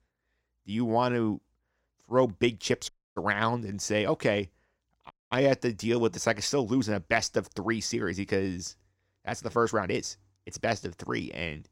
Do you want to throw big chips around and say, okay, I have to deal with this? I could still lose in a best of three series because that's what the first round is. It's best of three. And